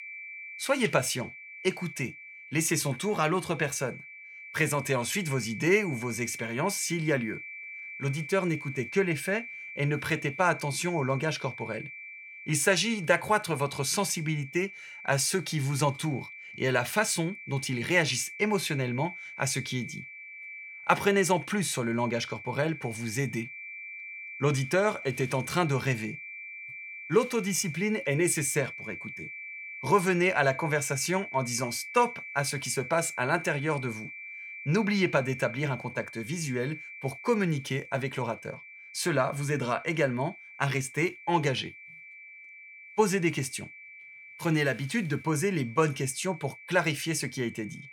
Soyez patient, écoutez, laissez son tour à l'autre personne. Présentez ensuite vos idées ou vos expériences s'il y a lieu. L'auditeur n'écoutait que les faits et ne prêtait pas attention au langage corporel. Il s'agit d'accroître votre sensibilité à ceux qui vous entourent et à la façon dont ils réagissent émotionnellement à ce qui est dit. Apprenez en plus sur le langage corporel pour vous aider. L'auditeur était en train de rêver. L'autodiscipline est nécessaire pour écouter. Revenez à la conversation en disant stop à ce qui se passe à l'intérieur de vous. N'oubliez pas d'établir un contact visuel pour communiquer avec l'orateur. Cela vous aidera également à rester engagé. Posez des questions. Prenez l'habitude de poser les bonnes questions pour clarifier ce qui a été dit.